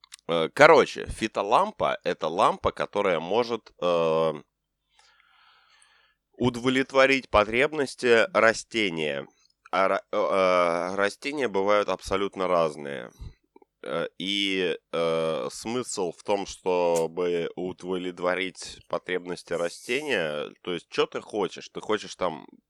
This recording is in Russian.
Короче, фитолампа это лампа, которая может удовлетворить потребности растения. Растения бывают абсолютно разные. И э, смысл в том, чтобы удовлетворить потребности растения. То есть, что ты хочешь? Ты хочешь там